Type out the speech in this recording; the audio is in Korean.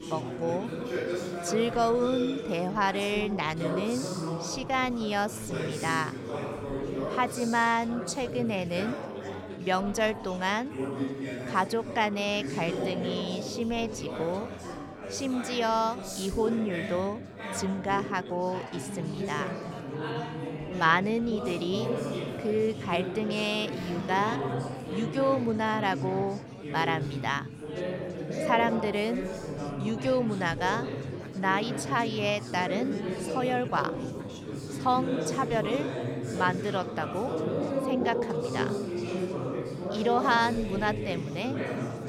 먹고 즐거운 대화를 나누는 시간이었습니다 하지만 최근에는 명절 동안 가족 간의 갈등이 심해지고 심지어 이혼율도 증가하고 있습니다. 많은 이들이 그 갈등의 이유가 유교문화라고 말합니다. 사람들은 유교문화가 나이 차이에 따른 서열과 성차별을 만들었다고 생각합니다. 이러한 문화 때문에